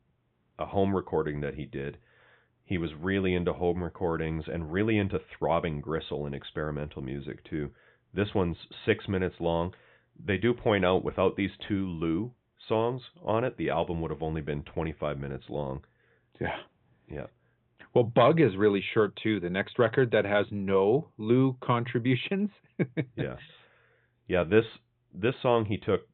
a home recording that he did. He was really into home recordings and really into throbbing gristle and experimental music too. This one's six minutes long. They do point out without these two Lou songs on it, the album would have only been twenty-five minutes long. Yeah. Yeah. Well, Bug is really short too. The next record that has no Lou contributions. yeah. Yeah, this this song he took